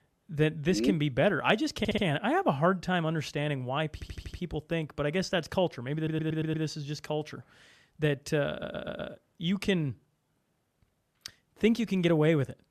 that this mm. can be better. I just can't. I have a hard time understanding why people think. But I guess that's culture. Maybe this is just culture that uh, you can think you can get away with it.